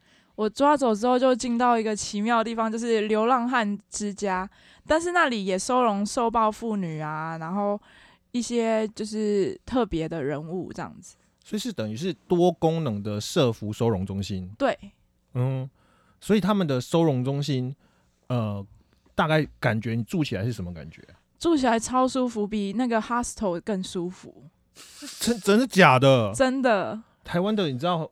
？我抓走之后就进到一个奇妙的地方，就是流浪汉之家。但是那里也收容受暴妇女啊，然后一些就是特别的人物这样子。所以是等于是多功能的社服收容中心。对，嗯。所以他们的收容中心，呃，大概感觉你住起来是什么感觉？住起来超舒服，比那个 hostel 更舒服。真真的假的？真的。台湾的你知道